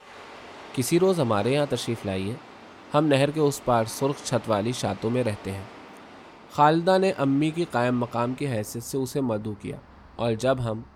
کسی روز ہمارے یہاں تشریف لائیے ہم نہر کے اس پار سرخ چھت والی شاتوں میں رہتے ہیں خالدہ نے امی کی قائم مقام کی حیثیت سے اسے مدعو کیا اور جب ہم